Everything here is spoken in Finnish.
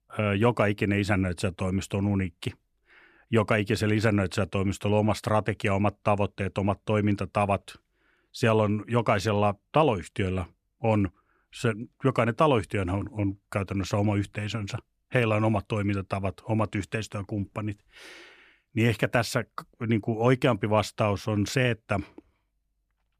joka ikinen toimisto on unikki, Joka ikisellä isännöitsijätoimistolla on oma strategia, omat tavoitteet, omat toimintatavat. Siellä on jokaisella taloyhtiöllä on se, jokainen taloyhtiön on, on käytännössä oma yhteisönsä. Heillä on omat toimintatavat, omat yhteistyökumppanit. Niin ehkä tässä niin kuin oikeampi vastaus on se, että